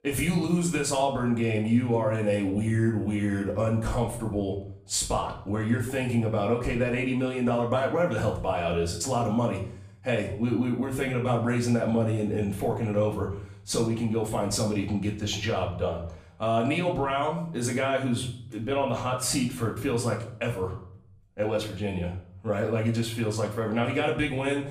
If you lose this Auburn game, you are in a weird, weird, uncomfortable spot where you're thinking about, okay, that $80 million buyout, whatever the hell the buyout is, it's a lot of money. Hey, we, we, we're thinking about raising that money and, and forking it over so we can go find somebody who can get this job done. Uh, Neil Brown is a guy who's been on the hot seat for it feels like ever at West Virginia. Right? Like it just feels like forever. Now, he got a big win